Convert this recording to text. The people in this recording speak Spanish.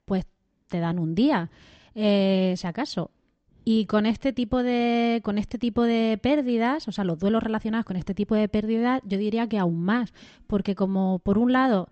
pues te dan un día, eh, si acaso. Y con este tipo de, con este tipo de pérdidas, o sea, los duelos relacionados con este tipo de pérdida, yo diría que aún más, porque como por un lado